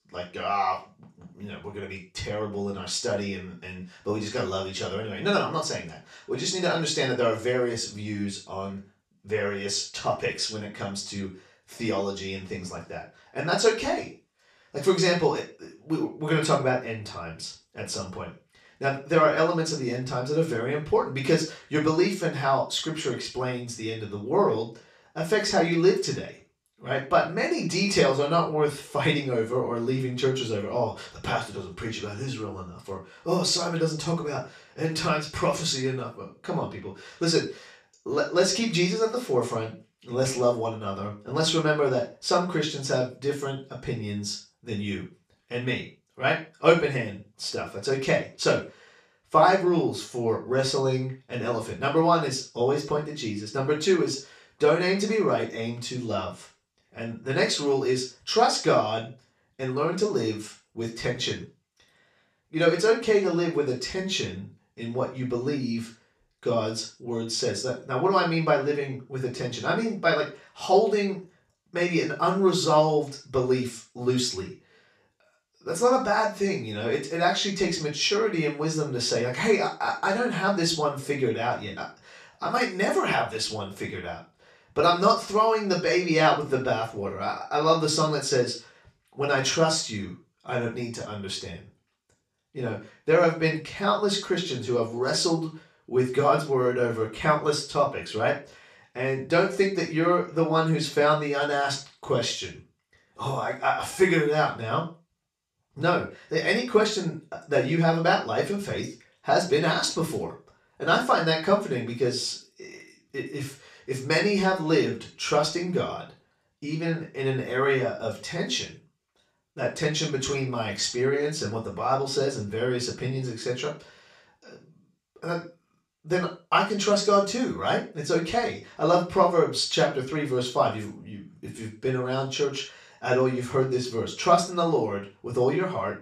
like ah, oh, you know we're going to be terrible in our study and, and but we just got to love each other anyway no no no i'm not saying that we just need to understand that there are various views on various topics when it comes to theology and things like that and that's okay like, for example, we're going to talk about end times at some point. Now, there are elements of the end times that are very important because your belief in how scripture explains the end of the world affects how you live today, right? But many details are not worth fighting over or leaving churches over. Oh, the pastor doesn't preach about Israel enough, or oh, Simon doesn't talk about end times prophecy enough. Come on, people. Listen, let's keep Jesus at the forefront and let's love one another, and let's remember that some Christians have different opinions. Than you and me, right? Open hand stuff. That's okay. So, five rules for wrestling an elephant. Number one is always point to Jesus. Number two is don't aim to be right, aim to love. And the next rule is trust God and learn to live with tension. You know, it's okay to live with attention in what you believe God's word says. Now, what do I mean by living with attention? I mean by like holding maybe an unresolved belief loosely that's not a bad thing you know it, it actually takes maturity and wisdom to say like hey i, I don't have this one figured out yet I, I might never have this one figured out but i'm not throwing the baby out with the bathwater I, I love the song that says when i trust you i don't need to understand you know there have been countless christians who have wrestled with god's word over countless topics right and don't think that you're the one who's found the unasked question. oh, I, I figured it out now. no, any question that you have about life and faith has been asked before. and i find that comforting because if, if many have lived trusting god, even in an area of tension, that tension between my experience and what the bible says and various opinions, etc., uh, then. I can trust God too, right? It's okay. I love Proverbs chapter three, verse five. You you if you've been around church at all, you've heard this verse. Trust in the Lord with all your heart.